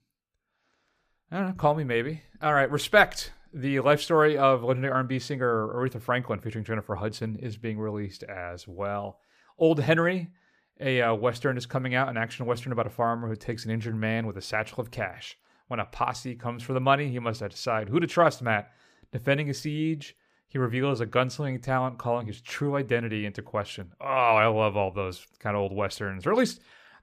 I don't know. Call me maybe. All right. Respect. The life story of legendary R&B singer Aretha Franklin featuring Jennifer Hudson is being released as well. Old Henry, a uh, Western is coming out, an action Western about a farmer who takes an injured man with a satchel of cash. When a posse comes for the money, he must decide who to trust, Matt. Defending a siege, he reveals a gunslinging talent calling his true identity into question. Oh, I love all those kind of old Westerns, or at least